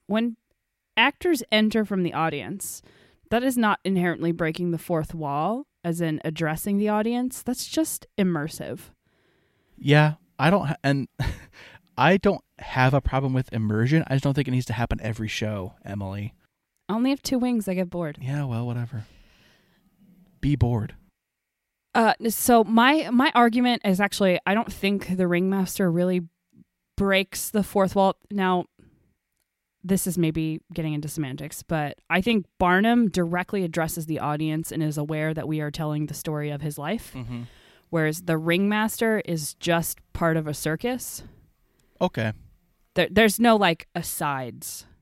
When actors enter from the audience, that is not inherently breaking the fourth wall, as in addressing the audience. That's just immersive. Yeah, I don't, ha- and I don't have a problem with immersion. I just don't think it needs to happen every show, Emily. I Only have two wings, I get bored. Yeah, well, whatever. Be bored. Uh. So my my argument is actually I don't think the ringmaster really breaks the fourth wall. Now, this is maybe getting into semantics, but I think Barnum directly addresses the audience and is aware that we are telling the story of his life. Mm-hmm. Whereas the ringmaster is just part of a circus. Okay. There, there's no like asides